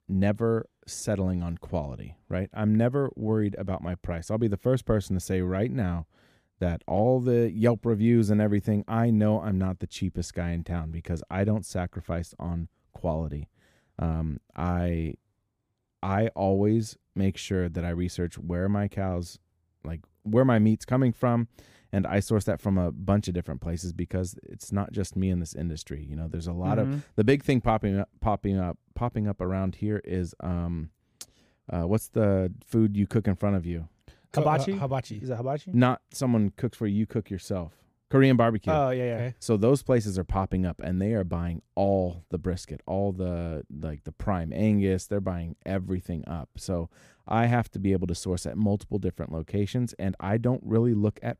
never settling on quality. Right, I'm never worried about my price. I'll be the first person to say right now that all the Yelp reviews and everything. I know I'm not the cheapest guy in town because I don't sacrifice on quality. Um, I I always make sure that I research where my cows. Like where my meat's coming from. And I source that from a bunch of different places because it's not just me in this industry. You know, there's a lot mm-hmm. of the big thing popping up popping up popping up around here is um uh what's the food you cook in front of you? Habachi. H- is it hibachi? Not someone cooks for you, you cook yourself. Korean barbecue. Oh yeah, yeah. Okay. So those places are popping up and they are buying all the brisket, all the like the prime angus. They're buying everything up. So I have to be able to source at multiple different locations and I don't really look at